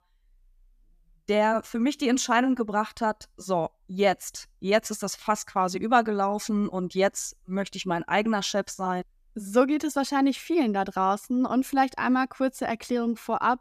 der für mich die Entscheidung gebracht hat, so jetzt, jetzt ist das fast quasi übergelaufen und jetzt möchte ich mein eigener Chef sein. So geht es wahrscheinlich vielen da draußen. Und vielleicht einmal kurze Erklärung vorab,